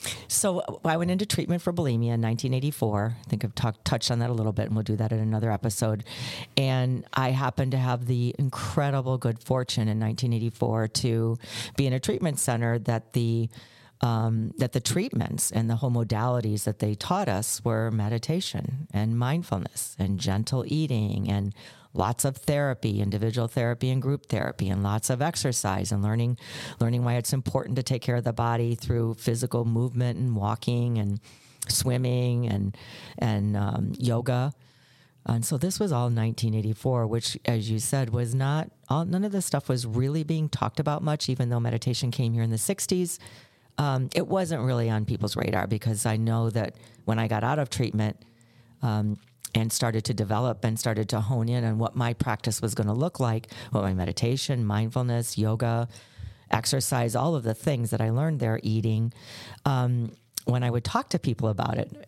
so I went into treatment for bulimia in 1984. I think I've talked touched on that a little bit, and we'll do that in another episode. And I happened to have the incredible good fortune in 1984 to be in a treatment center that the. Um, that the treatments and the whole modalities that they taught us were meditation and mindfulness and gentle eating and lots of therapy, individual therapy and group therapy and lots of exercise and learning learning why it's important to take care of the body through physical movement and walking and swimming and, and um, yoga. And so this was all 1984, which, as you said, was not all, none of this stuff was really being talked about much, even though meditation came here in the 60s. Um, it wasn't really on people's radar because I know that when I got out of treatment um, and started to develop and started to hone in on what my practice was going to look like, what my meditation, mindfulness, yoga, exercise, all of the things that I learned there, eating, um, when I would talk to people about it,